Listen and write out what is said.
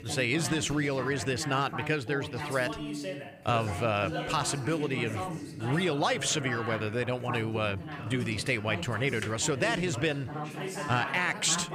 say, is this real or is this not? Because there's the threat of uh, possibility of real life severe weather. They don't want to uh, do the statewide tornado drill. So that has been uh, axed